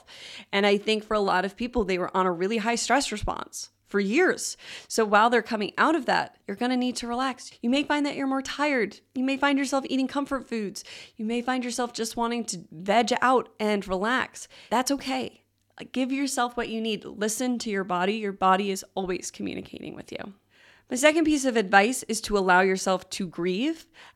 And I think for a lot of people, they were on a really high stress response for years. So while they're coming out of that, you're going to need to relax. You may find that you're more tired. You may find yourself eating comfort foods. You may find yourself just wanting to veg out and relax. That's okay. Give yourself what you need. Listen to your body. Your body is always communicating with you. My second piece of advice is to allow yourself to grieve.